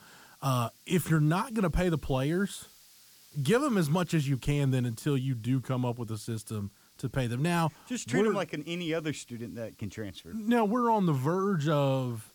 Uh, if you're not going to pay the players. Give them as much as you can, then until you do come up with a system to pay them. Now, just treat them like an, any other student that can transfer. Now we're on the verge of